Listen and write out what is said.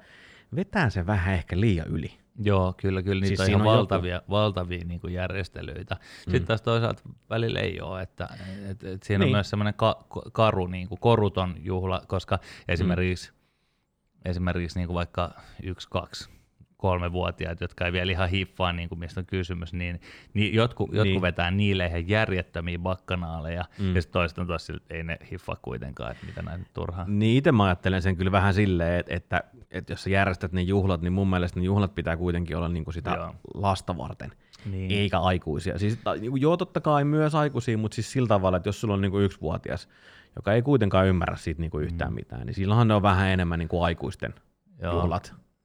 vetää se vähän ehkä liian yli. Joo, kyllä, kyllä. Niitä siis on, ihan on valtavia, valtavia niinku järjestelyitä. Mm. Sitten taas toisaalta välillä ei ole, että et, et, et siinä niin. on myös sellainen ka, karu, niin kuin koruton juhla, koska mm. esimerkiksi, esimerkiksi niinku vaikka 1-2 vuotia, jotka ei vielä ihan hiffaa, niin kuin mistä on kysymys, niin, niin jotkut jotku niin. vetää niille ihan järjettömiä bakkanaaleja. Mm. ja sitten toista, toista ei ne hiffaa kuitenkaan, että mitä näin turhaan. Niin itse mä ajattelen sen kyllä vähän silleen, että, että, että jos sä järjestät ne juhlat, niin mun mielestä ne juhlat pitää kuitenkin olla niinku sitä joo. lasta varten, niin. eikä aikuisia. Siis joo, totta kai myös aikuisia, mutta siis sillä tavalla, että jos sulla on niinku yksivuotias, joka ei kuitenkaan ymmärrä siitä niinku yhtään mm. mitään, niin silloinhan ne on vähän enemmän niinku aikuisten joo. juhlat